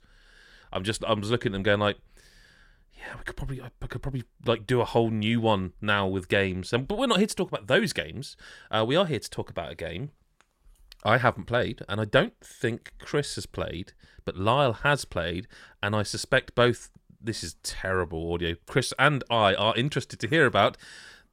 i'm just i'm just looking at them going like yeah we could probably I could probably like do a whole new one now with games but we're not here to talk about those games uh, we are here to talk about a game i haven't played and i don't think chris has played but lyle has played and i suspect both this is terrible audio chris and i are interested to hear about